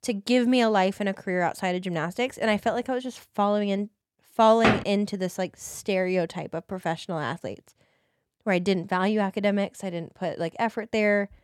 to give me a life and a career outside of gymnastics and I felt like I was just following in falling into this like stereotype of professional athletes where I didn't value academics I didn't put like effort there